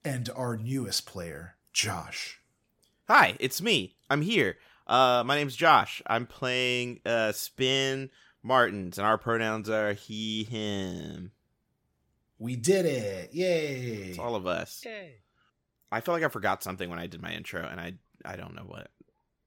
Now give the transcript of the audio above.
and our newest player josh hi it's me i'm here uh, my name's josh i'm playing uh, spin martins and our pronouns are he him we did it yay It's all of us yay. i feel like i forgot something when i did my intro and i i don't know what